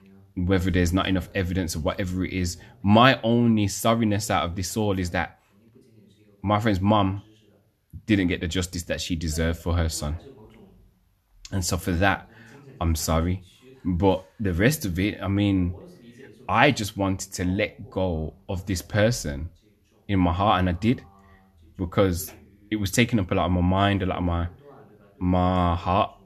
whether there's not enough evidence of whatever it is. My only sorriness out of this all is that my friend's mum didn't get the justice that she deserved for her son. And so for that, I'm sorry. But the rest of it, I mean, I just wanted to let go of this person in my heart and I did. Because it was taking up a lot of my mind, a lot of my my heart